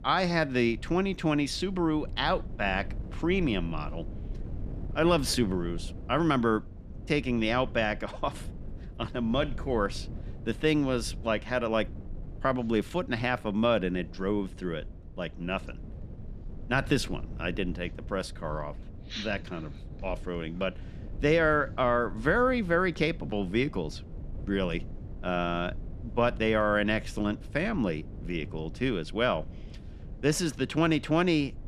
I had the 2020 Subaru Outback Premium model. I love Subarus. I remember taking the Outback off on a mud course. The thing was like, had it like probably a foot and a half of mud, and it drove through it like nothing. Not this one. I didn't take the press car off that kind of off-roading, but they are, are very very capable vehicles really uh, but they are an excellent family vehicle too as well this is the 2020